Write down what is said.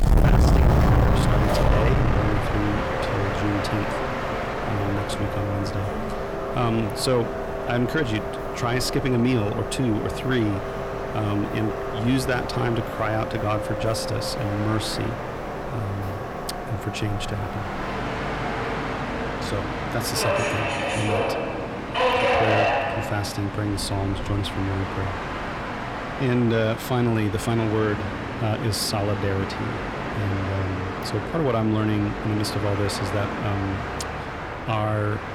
fasting and prayer starting today and going through till June 10th, um, next week on Wednesday. Um, so I encourage you to try skipping a meal or two or three um, and use that time to cry out to God for justice and mercy um, and for change to happen. So that's the second thing lament through prayer, through fasting, praying the Psalms. Join us for morning prayer. And uh, finally, the final word uh, is solidarity. And um, so, part of what I'm learning in the midst of all this is that um, our